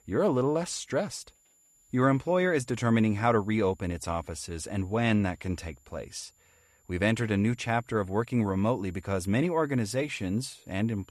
you're a little less stressed. Your employer is determining how to reopen its offices and when that can take place. We've entered a new chapter of working remotely because many organizations and